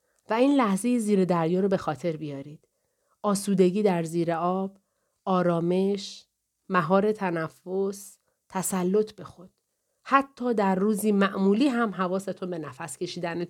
و این لحظه زیر دریا رو به خاطر بیارید. آسودگی در زیر آب، آرامش، مهار تنفس، تسلط به خود. حتی در روزی معمولی هم حواستون به نفس